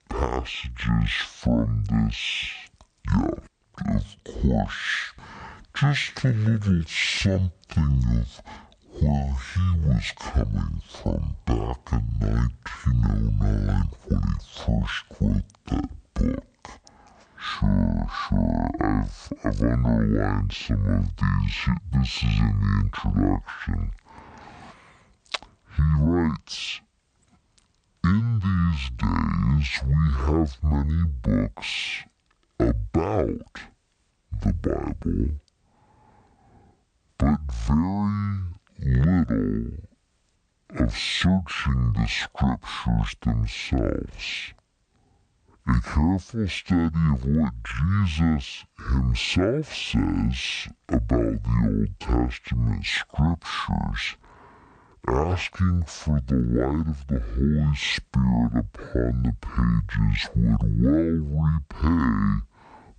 Passages from this. Yeah, of course. Just a little something of where he was coming from back in 1909 when he first wrote that book. Sure, sure. I've, I've underlined some of these. This is in the introduction. He writes In these days, we have many books about the Bible, but very little of searching the scriptures themselves. A careful study of what Jesus himself says about the Old Testament scriptures asking for the light of the holy spirit upon the pages would well repay